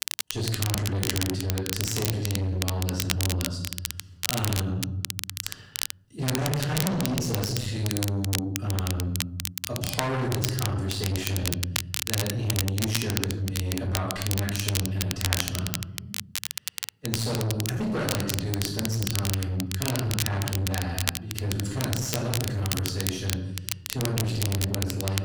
just contradictory to, to safety and wellness and wholeness um, you know that kind of leads us to um, a part of this conversation that and you shared with me about connection and attachment mm-hmm. and so i think what i'd like to do is spend some time kind of unpacking that because we've kind of set up the conversation to understand what it's